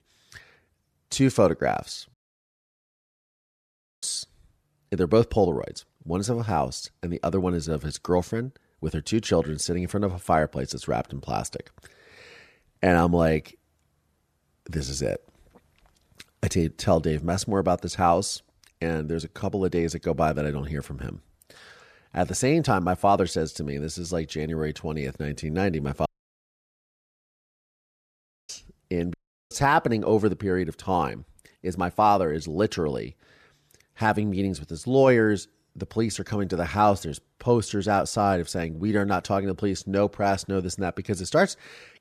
two photographs. house and they're both Polaroids. one is of a house and the other one is of his girlfriend with her two children sitting in front of a fireplace that's wrapped in plastic and I'm like this is it i t- tell dave messmore about this house and there's a couple of days that go by that i don't hear from him at the same time my father says to me this is like january 20th 1990 my father conference in because what's happening over the period of time is my father is literally having meetings with his lawyers the police are coming to the house. There's posters outside of saying, We are not talking to the police, no press, no this and that, because it starts